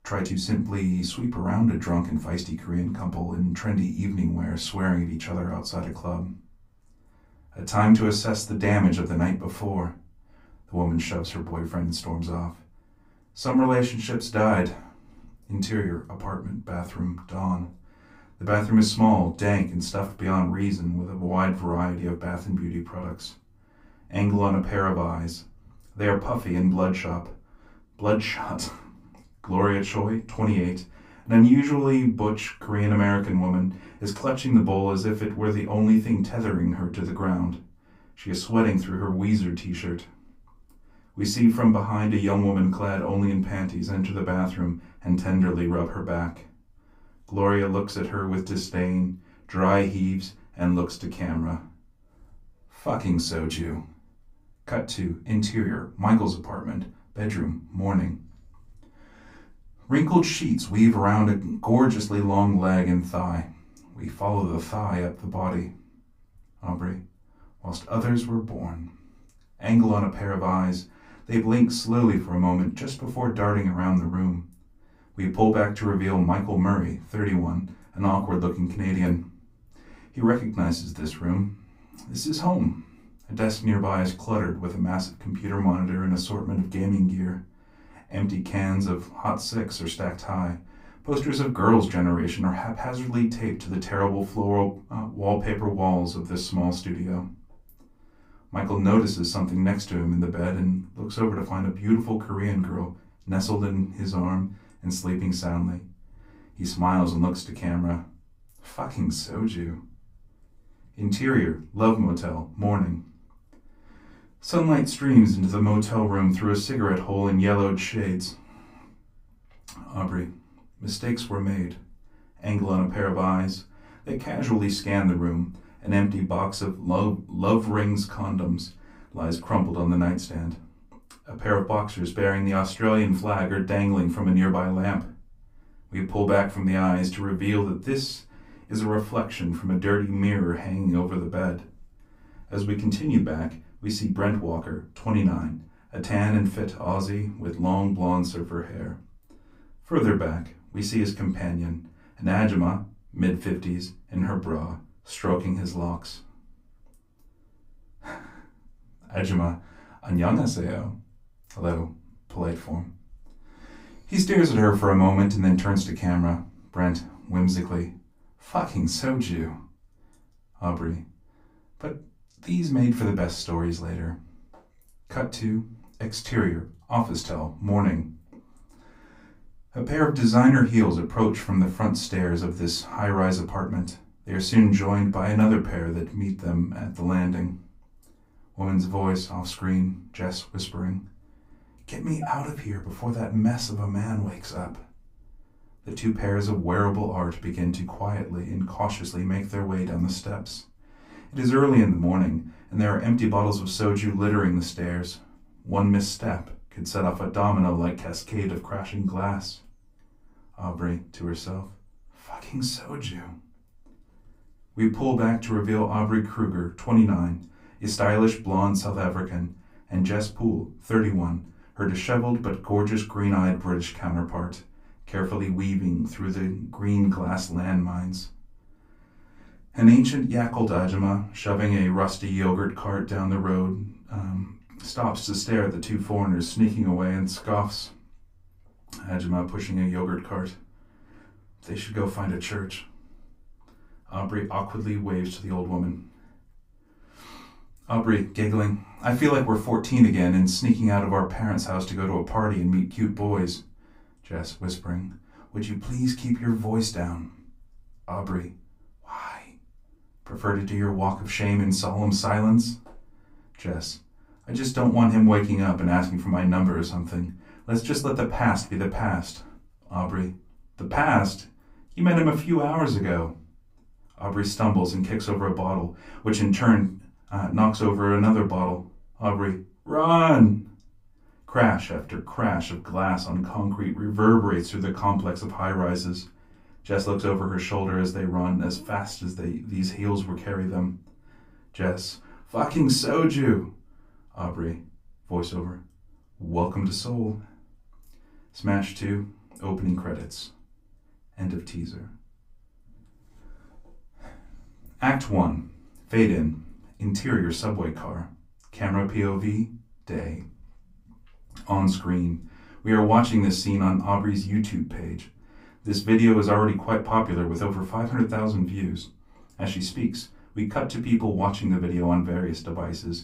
try to simply sweep around a drunk and feisty Korean couple in trendy evening wear, swearing at each other outside a club. A time to assess the damage of the night before. The woman shoves her boyfriend and storms off. Some relationships died. Interior apartment bathroom. Dawn. The bathroom is small, dank, and stuffed beyond reason with a wide variety of bath and beauty products. Angle on a pair of eyes. They are puffy and bloodshot. Bloodshot. Gloria Choi, 28, an unusually butch Korean American woman, is clutching the bowl as if it were the only thing tethering her to the ground. She is sweating through her Weezer t shirt we see from behind a young woman clad only in panties enter the bathroom and tenderly rub her back. gloria looks at her with disdain dry heaves and looks to camera fucking soju cut to interior michael's apartment bedroom morning wrinkled sheets weave around a gorgeously long leg and thigh we follow the thigh up the body aubrey whilst others were born angle on a pair of eyes they blink slowly for a moment, just before darting around the room. we pull back to reveal michael murray, 31, an awkward looking canadian. he recognizes this room. this is home. a desk nearby is cluttered with a massive computer monitor and assortment of gaming gear. empty cans of hot six are stacked high. posters of girls' generation are haphazardly taped to the terrible floral uh, wallpaper walls of this small studio michael notices something next to him in the bed and looks over to find a beautiful korean girl nestled in his arm and sleeping soundly. he smiles and looks to camera fucking soju interior love motel morning sunlight streams into the motel room through a cigarette hole in yellowed shades aubrey mistakes were made angle on a pair of eyes they casually scan the room. An empty box of love, love Rings condoms lies crumpled on the nightstand. A pair of boxers bearing the Australian flag are dangling from a nearby lamp. We pull back from the eyes to reveal that this is a reflection from a dirty mirror hanging over the bed. As we continue back, we see Brent Walker, 29, a tan and fit Aussie with long blonde surfer hair. Further back, we see his companion, Anajima, mid fifties, in her bra. Stroking his locks ajima, a young hello, polite form, he stares at her for a moment and then turns to camera, Brent whimsically fucking soju, Aubrey, but these made for the best stories later, cut to exterior, office tell, morning, a pair of designer heels approach from the front stairs of this high-rise apartment. They are soon joined by another pair that meet them at the landing. Woman's voice off screen. Jess whispering, Get me out of here before that mess of a man wakes up. The two pairs of wearable art begin to quietly and cautiously make their way down the steps. It is early in the morning, and there are empty bottles of soju littering the stairs. One misstep could set off a domino like cascade of crashing glass. Aubrey to herself, Fucking soju. We pull back to reveal Aubrey Kruger, 29, a stylish blonde South African, and Jess Poole, 31, her disheveled but gorgeous green eyed British counterpart, carefully weaving through the green glass landmines. An ancient yakult Ajima, shoving a rusty yogurt cart down the road, um, stops to stare at the two foreigners sneaking away and scoffs. Ajima pushing a yogurt cart. They should go find a church. Aubrey awkwardly waves to the old woman. Aubrey, giggling, I feel like we're fourteen again and sneaking out of our parents' house to go to a party and meet cute boys. Jess, whispering, would you please keep your voice down? Aubrey, why? Prefer to do your walk of shame in solemn silence? Jess, I just don't want him waking up and asking for my number or something. Let's just let the past be the past. Aubrey, the past? You met him a few hours ago. Aubrey stumbles and kicks over a bottle, which in turn uh, knocks over another bottle. Aubrey, run! Crash after crash of glass on concrete reverberates through the complex of high rises. Jess looks over her shoulder as they run, as fast as they, these heels will carry them. Jess, fucking soju! Aubrey, voiceover, welcome to Seoul. Smash 2, opening credits. End of teaser. Act 1 Fade in Interior Subway Car Camera POV Day On screen, we are watching this scene on Aubrey's YouTube page. This video is already quite popular with over 500,000 views. As she speaks, we cut to people watching the video on various devices,